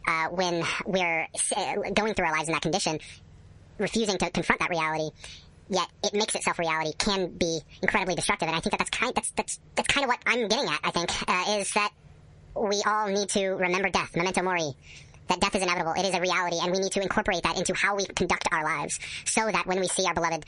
uh, when we're going through our lives in that condition, refusing to confront that reality. Yet it makes itself reality, can be incredibly destructive. And I think that that's kind, that's, that's, that's kind of what I'm getting at, I think, uh, is that we all need to remember death, memento Mori, that death is inevitable. It is a reality, and we need to incorporate that into how we conduct our lives so that when we see our beloved